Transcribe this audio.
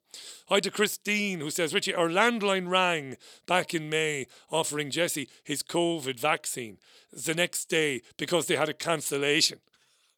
Hi to Christine, who says, Richie, our landline rang back in May offering Jesse his COVID vaccine the next day because they had a cancellation.